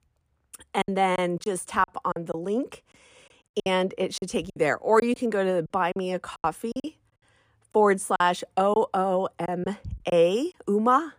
and then just tap on the link and it should take you there or you can go to buy me a coffee forward slash ooma Uma,